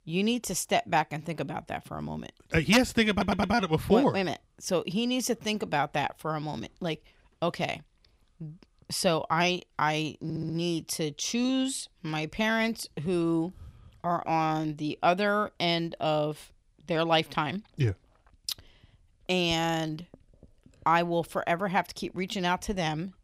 you need to step back and think about that for a moment. Uh, he has to think about it before. Wait, wait a minute. So he needs to think about that for a moment. Like, okay. So I, I need to choose my parents who are on the other end of their lifetime. Yeah. And I will forever have to keep reaching out to them